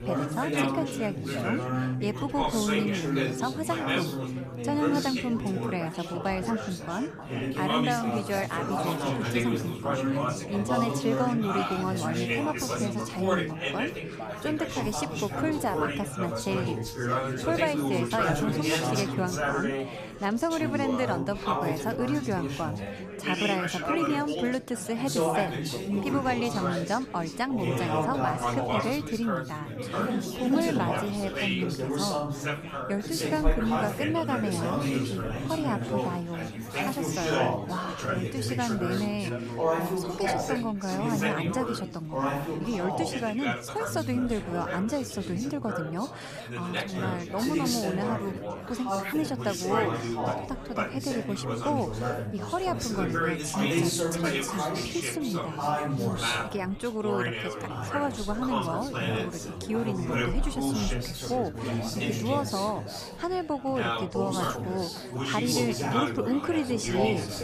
치카치약 2종 예쁘고 고운님 예님에서 화장품 천연화장품 봉프레에서 모바일 상품권 아름다운 비주얼 아비주에서 뷰티 상품권 인천의 즐거운 놀이공원 월미 테마파크에서 자유이용권 쫀득하게 씹고 풀자 바카스만 젤리 폴바이스에서 여성 손목시계 교환권 남성 의류 브랜드 런던포그에서 의류 교환권 자브라에서 프리미엄 블루투스 헤드셋 피부관리 전문점 얼짱 몸짱에서 마스크팩을 드립니다. 봄을 맞이해 봄님께서 12시간 근무가 끝나가네요. 히히, 허리 아프다요. 하셨어요. 와, 12시간 내내, 어, 서 계셨던 건가요? 아니면 앉아 계셨던 건가요? 이게 12시간은 서 있어도 힘들고요. 앉아 있어도 힘들거든요. 아, 정말 너무너무 오늘 하루 고생 많으셨다고, 어, 토닥토닥 해드리고 싶고, 이 허리 아픈 거는요, 진짜 스트레칭 필수입니다. 음, 이렇게 양쪽으로 이렇게 딱 서가지고 하는 거, 양쪽으로 이렇게 기울이는 것도 해주셨으면 좋겠고, 이렇게 누워서, 하늘 보고 이렇게 누워가지고 다리를 이렇게 무릎을 웅크리듯이